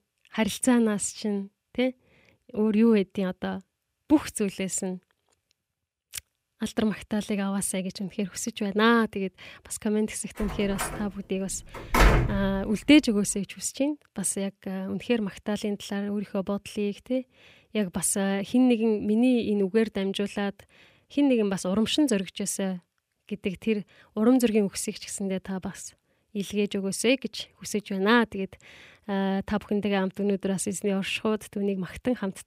харилцаанаас ч, тэ? өөр юу хэвtiin одоо бүх зүйлээс нь альтер магтаалыг аваасаа гэж өнөхөр хүсэж байна. Тэгээд бас комент хэсэгт өнөхөр бас та бүдгийг бас аа үлдээж өгөөсэй гэж хүсэж байна. Бас яг өнөхөр магтаалын талаар өөрөө бодлыг тэ? Яг бас хин нэгэн миний энэ үгээр дамжуулаад хин нэгэн бас урамшин зөргөчөөсэй гэдэг тэр урам зөриг өгсэйч гэсэндээ та бас илгээж өгөөсэй гэж хүсэж байна. Тэгээд та бүхэн тэгээ амтгэн өдрөөс эсвэл өршгүүд түүнийг мактан